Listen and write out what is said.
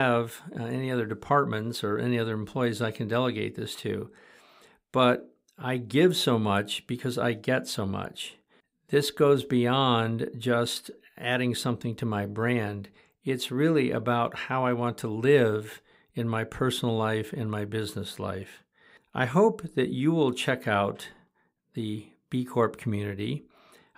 uh, any other departments or any other employees I can delegate this to. But I give so much because I get so much. This goes beyond just adding something to my brand. It's really about how I want to live in my personal life and my business life. I hope that you will check out the B Corp community.